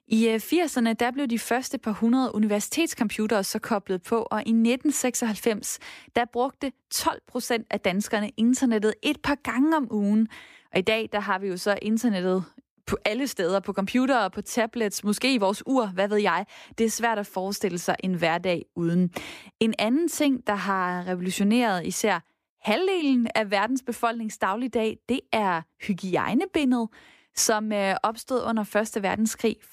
I 80'erne, der blev de første par hundrede universitetscomputere så koblet på, og i 1996, der brugte 12% procent af danskerne internettet et par gange om ugen. Og i dag, der har vi jo så internettet på alle steder, på computere på tablets, måske i vores ur, hvad ved jeg. Det er svært at forestille sig en hverdag uden. En anden ting, der har revolutioneret især halvdelen af verdens befolknings dagligdag, det er hygiejnebindet som opstod under 1. verdenskrig,